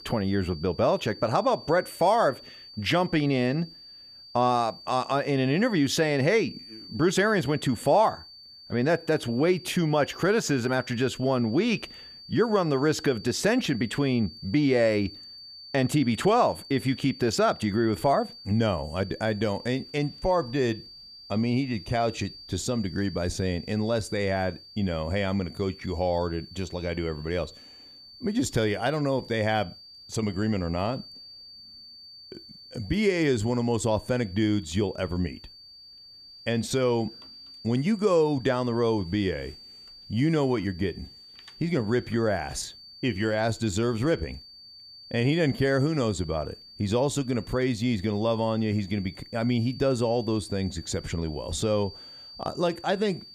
20 years with Bill Belichick. But how about Brett Favre jumping in, uh, uh, in an interview, saying, "Hey, Bruce Arians went too far." I mean, that that's way too much criticism after just one week. You run the risk of dissension between B A. And TB12, if you keep this up, do you agree with Favre? No, I, I don't. And, and Favre did, I mean, he did couch it to some degree by saying, unless they had, you know, hey, I'm going to coach you hard, or, just like I do everybody else. Let me just tell you, I don't know if they have some agreement or not. BA is one of the most authentic dudes you'll ever meet. And so when you go down the road with BA, you know what you're getting. He's going to rip your ass if your ass deserves ripping and he doesn't care who knows about it. He's also going to praise you, he's going to love on you, he's going to be I mean, he does all those things exceptionally well. So uh, like I think